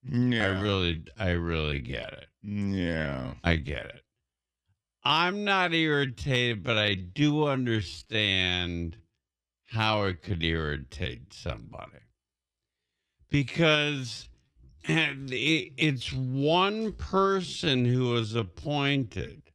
Yeah. I really, I really get it. Yeah, I get it. I'm not irritated, but I do understand how it could irritate somebody because it's one person who was appointed,